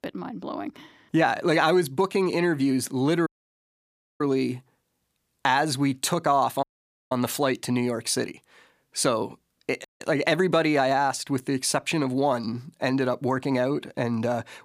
bit mind-blowing yeah like i was booking interviews literally as we took off on the flight to new york city so it, like everybody i asked with the exception of one ended up working out and uh,